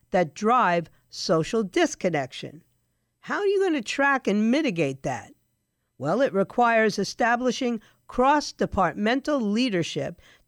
that drive social disconnection. How are you going to track and mitigate that? Well, it requires establishing cross departmental leadership